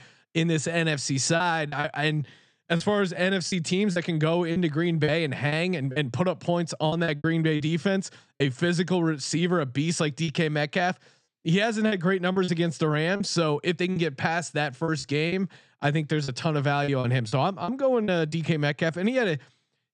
in this NFC side. I and as far as nfc teams that can go into green bay and hang and, and put up points on that green bay defense a physical receiver a beast like dk metcalf he hasn't had great numbers against the rams so if they can get past that first game i think there's a ton of value on him so I'm, I'm going to dk metcalf and he had a